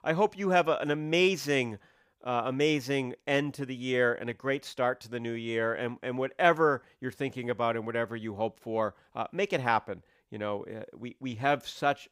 i hope you have a, an amazing uh, amazing end to the year and a great start to the new year and and whatever you're thinking about and whatever you hope for uh, make it happen you know, we, we have such